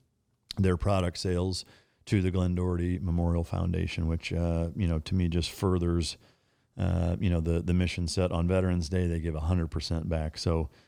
their product sales to the Glen Doherty Memorial Foundation, which uh, you know to me just furthers. Uh, you know, the, the mission set on Veterans Day, they give 100% back. So uh,